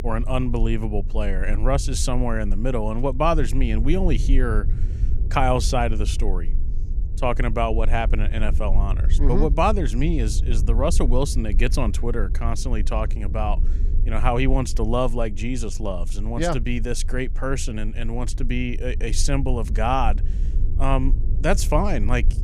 or an unbelievable player and Russ is somewhere in the middle and what bothers me and we only hear Kyle's side of the story talking about what happened at NFL honors mm-hmm. but what bothers me is is the Russell Wilson that gets on Twitter constantly talking about you know how he wants to love like Jesus loves and wants yeah. to be this great person and and wants to be a, a symbol of God um that's fine like